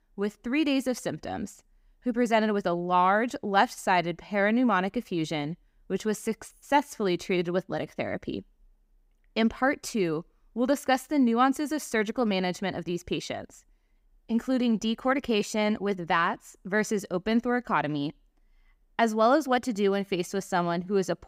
with 3 days of symptoms who presented with a large left-sided parapneumonic effusion, which was successfully treated with lytic therapy. In part two, we'll discuss the nuances of surgical management of these patients, including decortication with VATS versus open thoracotomy, as well as what to do when faced with someone who is a